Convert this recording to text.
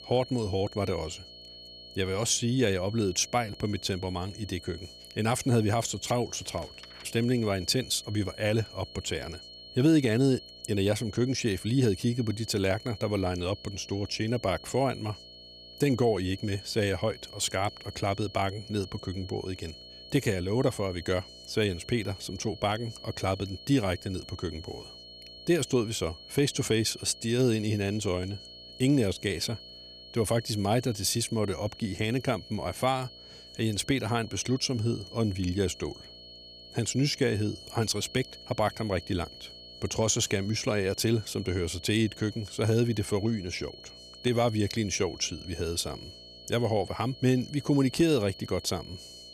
Hård mod hårdt var det også. Jeg vil også sige, at jeg oplevede et spejl på mit temperament i det køkken. En aften havde vi haft så travlt, så travlt. Stemningen var intens, og vi var alle op på tæerne. Jeg ved ikke andet end af jeg som køkkenchef lige havde kigget på de tallerkener, der var legnet op på den store tjenerbakke foran mig. Den går I ikke med, sagde jeg højt og skarpt og klappede bakken ned på køkkenbordet igen. Det kan jeg love dig for, at vi gør, sagde Jens Peter, som tog bakken og klappede den direkte ned på køkkenbordet. Der stod vi så, face to face og stirrede ind i hinandens øjne. Ingen af os gav sig. Det var faktisk mig, der til sidst måtte opgive hanekampen og erfare, at Jens Peter har en beslutsomhed og en vilje af stål. Hans nysgerrighed og hans respekt har bragt ham rigtig langt. På trods af skam mysler af til, som det hører sig til i et køkken, så havde vi det forrygende sjovt. Det var virkelig en sjov tid, vi havde sammen. Jeg var hård ved ham, men vi kommunikerede rigtig godt sammen.